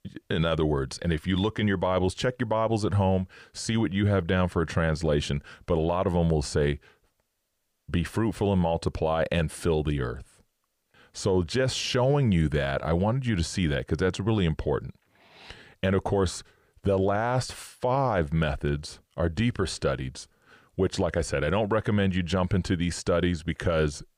In other words, and if you look in your Bibles, check your Bibles at home, see what you have down for a translation. But a lot of them will say, be fruitful and multiply and fill the earth. So, just showing you that, I wanted you to see that because that's really important. And of course, the last five methods are deeper studies, which, like I said, I don't recommend you jump into these studies because